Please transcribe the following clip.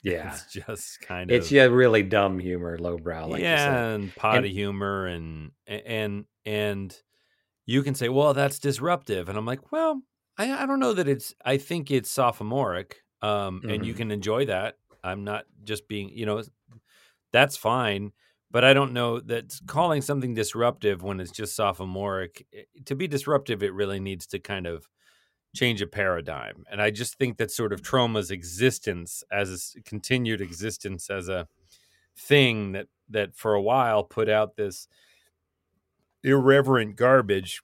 Yeah. It's just kind of It's yeah, really dumb humor, lowbrow, like yeah, and potty humor and and and you can say, Well, that's disruptive. And I'm like, Well, I, I don't know that it's I think it's sophomoric. Um, mm-hmm. and you can enjoy that. I'm not just being you know, that's fine, but I don't know that calling something disruptive when it's just sophomoric to be disruptive it really needs to kind of change of paradigm and i just think that sort of trauma's existence as a continued existence as a thing that that for a while put out this irreverent garbage